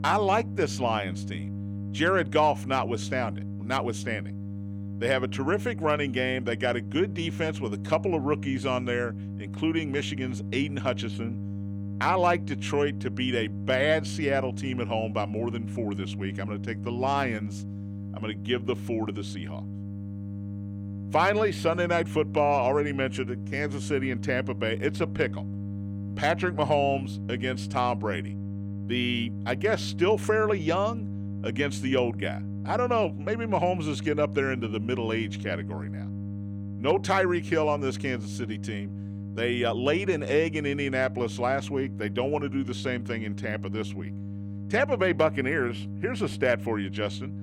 I like this Lions team. Jared Goff, notwithstanding. They have a terrific running game. They got a good defense with a couple of rookies on there, including Michigan's Aiden Hutchison. I like Detroit to beat a bad Seattle team at home by more than four this week. I'm going to take the Lions. I'm going to give the four to the Seahawks. Finally, Sunday night football. Already mentioned it. Kansas City and Tampa Bay. It's a pickle. Patrick Mahomes against Tom Brady. The, I guess, still fairly young against the old guy. I don't know. Maybe Mahomes is getting up there into the middle age category now. No Tyreek Hill on this Kansas City team. They uh, laid an egg in Indianapolis last week. They don't want to do the same thing in Tampa this week. Tampa Bay Buccaneers. Here's a stat for you, Justin.